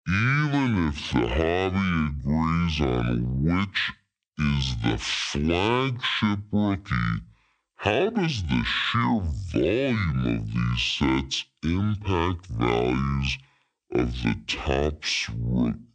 Even if the hobby agrees on which is the flagship rookie, how does the sheer volume of these sets impact values of the tops, ro-